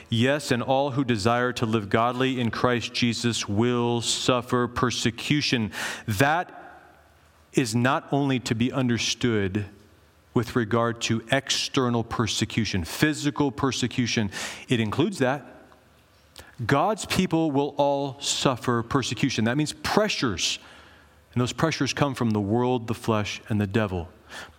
yes and all who desire to live godly in christ jesus will suffer persecution that is not only to be understood with regard to external persecution physical persecution it includes that god's people will all suffer persecution that means pressures and those pressures come from the world the flesh and the devil